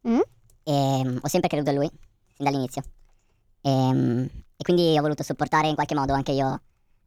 e um, ho sempre creduto a lui, sin dall'inizio. E, um, e quindi ho voluto supportare in qualche modo anche io,